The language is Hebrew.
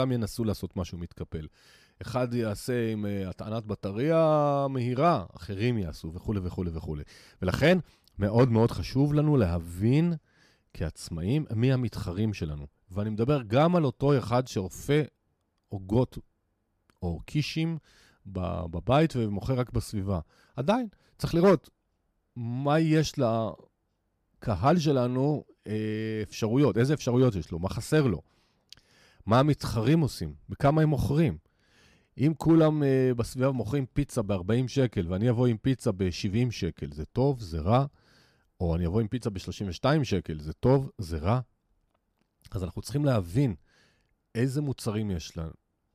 ינסו לעשות משהו מתקפל. אחד יעשה עם הטענת uh, בטריה מהירה, אחרים יעשו וכולי וכולי וכולי. ולכן, מאוד מאוד חשוב לנו להבין כעצמאים מי המתחרים שלנו. ואני מדבר גם על אותו אחד שעופה עוגות או קישים. בבית ומוכר רק בסביבה. עדיין, צריך לראות מה יש לקהל שלנו אפשרויות, איזה אפשרויות יש לו, מה חסר לו, מה המתחרים עושים וכמה הם מוכרים. אם כולם בסביבה מוכרים פיצה ב-40 שקל ואני אבוא עם פיצה ב-70 שקל, זה טוב, זה רע? או אני אבוא עם פיצה ב-32 שקל, זה טוב, זה רע? אז אנחנו צריכים להבין איזה מוצרים יש לנו.